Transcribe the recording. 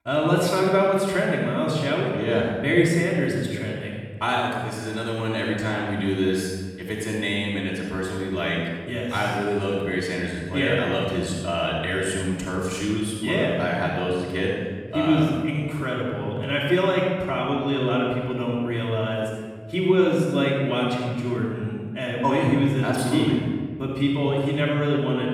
uh, let's talk about what's trending, Miles, shall we? Yeah. Barry Sanders is trending. I, okay, this is another one. Every time we do this, if it's a name and it's a person we like, yes. I really loved Barry Sanders as a player. Yeah. I loved his uh, Air Zoom turf shoes. Yeah, I had those as a kid. He uh, was incredible. And I feel like probably a lot of people don't realize he was like watching Jordan at oh, when yeah. he was at Absolutely. his peak. But people, he never really won a